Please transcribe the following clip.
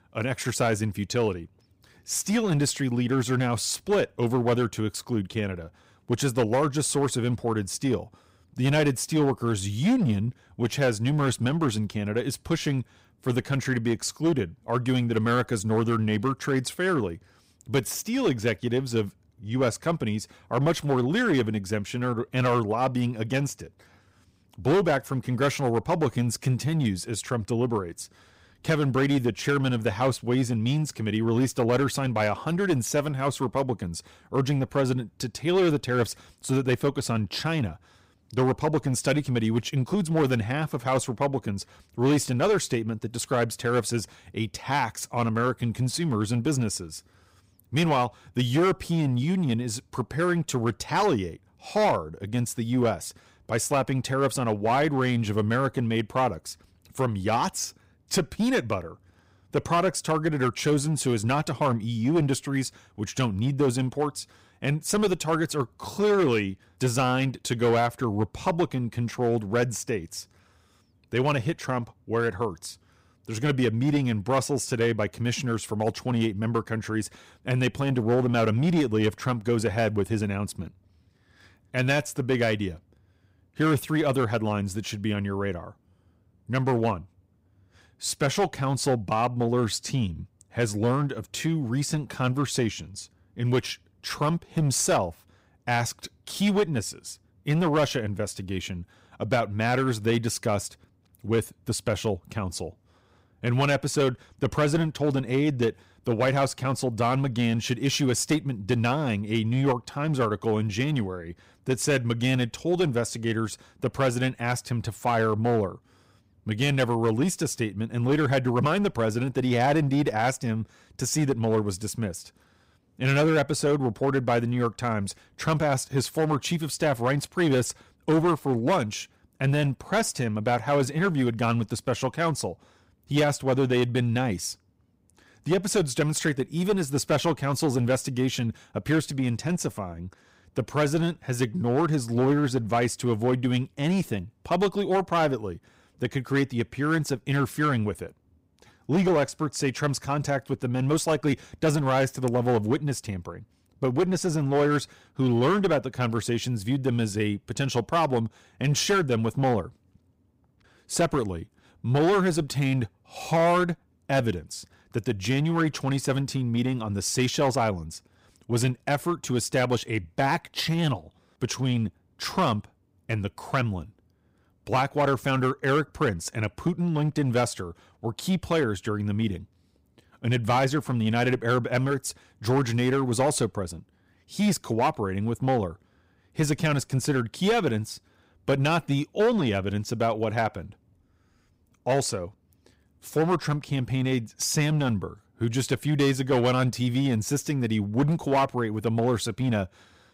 an exercise in futility. Steel industry leaders are now split over whether to exclude Canada, which is the largest source of imported steel. The United Steelworkers Union, which has numerous members in Canada, is pushing for the country to be excluded, arguing that America's northern neighbor trades fairly. But steel executives of U.S. companies are much more leery of an exemption and are lobbying against it. Blowback from congressional Republicans continues as Trump deliberates. Kevin Brady, the chairman of the House Ways and Means Committee, released a letter signed by 107 House Republicans urging the president to tailor the tariffs so that they focus on China. The Republican Study Committee, which includes more than half of House Republicans, released another statement that describes tariffs as a tax on American consumers and businesses. Meanwhile, the European Union is preparing to retaliate hard against the US by slapping tariffs on a wide range of American made products, from yachts to peanut butter. The products targeted are chosen so as not to harm EU industries, which don't need those imports, and some of the targets are clearly designed to go after Republican controlled red states. They want to hit Trump where it hurts. There's going to be a meeting in Brussels today by commissioners from all 28 member countries, and they plan to roll them out immediately if Trump goes ahead with his announcement. And that's the big idea. Here are three other headlines that should be on your radar. Number one Special Counsel Bob Mueller's team has learned of two recent conversations in which Trump himself asked key witnesses in the Russia investigation about matters they discussed with the special counsel. In one episode, the president told an aide that the White House counsel Don McGahn should issue a statement denying a New York Times article in January that said McGahn had told investigators the president asked him to fire Mueller. McGahn never released a statement and later had to remind the president that he had indeed asked him to see that Mueller was dismissed. In another episode reported by the New York Times, Trump asked his former chief of staff Reince Priebus over for lunch and then pressed him about how his interview had gone with the special counsel. He asked whether they had been nice. The episodes demonstrate that even as the special counsel's investigation appears to be intensifying, the president has ignored his lawyer's advice to avoid doing anything, publicly or privately, that could create the appearance of interfering with it. Legal experts say Trump's contact with the men most likely doesn't rise to the level of witness tampering, but witnesses and lawyers who learned about the conversations viewed them as a potential problem and shared them with Mueller. Separately, Mueller has obtained hard evidence that the January 2017 meeting on the Seychelles Islands was an effort to establish a back channel between Trump and the Kremlin. Blackwater founder Eric Prince and a Putin linked investor were key players during the meeting. An advisor from the United Arab Emirates, George Nader, was also present. He's cooperating with Mueller. His account is considered key evidence, but not the only evidence about what happened. Also, former Trump campaign aide Sam Nunnberg, who just a few days ago went on TV insisting that he wouldn't cooperate with a Mueller subpoena,